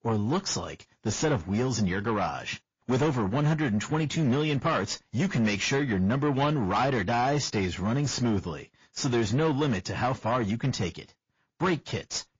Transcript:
or looks like the set of wheels in your garage. With over 122 million parts, you can make sure your number one ride or die stays running smoothly, so there's no limit to how far you can take it. Brake kits,